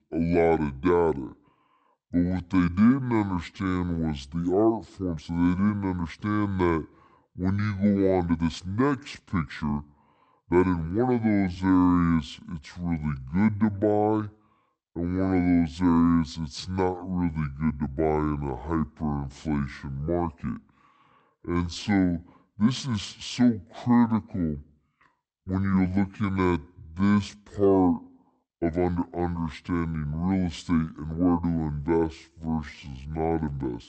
a lot of data, but what they didn't understand was the art form. So they didn't understand that when you go on to this next picture, that in one of those areas, it's really good to buy and one of those areas it's not really good to buy in a hyperinflation market. And so this is so critical when you're looking at this part of under understanding real estate and where to invest versus not